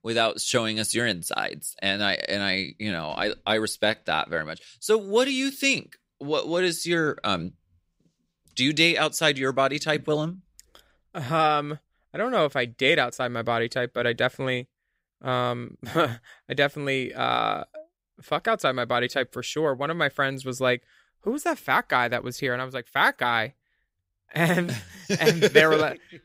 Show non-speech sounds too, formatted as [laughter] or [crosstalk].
without showing us your insides and i and i you know i i respect that very much so what do you think what what is your um do you date outside your body type willem um i don't know if i date outside my body type but i definitely um [laughs] i definitely uh fuck outside my body type for sure one of my friends was like who's that fat guy that was here and i was like fat guy [laughs] and and they were like,